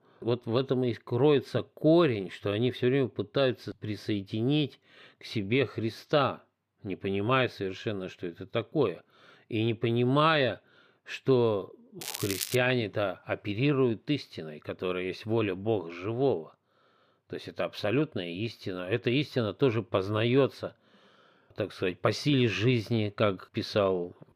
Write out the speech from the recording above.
вот в этом и кроется корень, что они все время пытаются присоединить к себе Христа, не понимая совершенно, что это такое. И не понимая что христиане-то оперируют истиной, которая есть воля Бога живого. То есть это абсолютная истина. Эта истина тоже познается, так сказать, по силе жизни, как писал